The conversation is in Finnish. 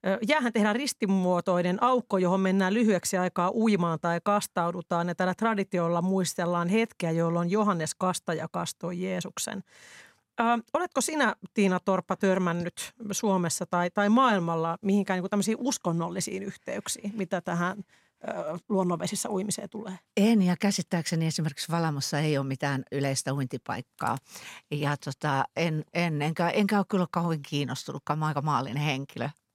Jäähän tehdään ristimuotoinen aukko, johon mennään lyhyeksi aikaa uimaan tai kastaudutaan. Ja tällä traditiolla muistellaan hetkeä, jolloin Johannes kastaja kastoi Jeesuksen. Oletko sinä, Tiina Torppa, törmännyt Suomessa tai, tai maailmalla mihinkään niin kuin uskonnollisiin yhteyksiin, mitä tähän äh, luonnonvesissä uimiseen tulee? En, ja käsittääkseni esimerkiksi Valamossa ei ole mitään yleistä uintipaikkaa, ja tuota, en, en, enkä, enkä ole kyllä kauhean kiinnostunutkaan, mä aika maallinen henkilö.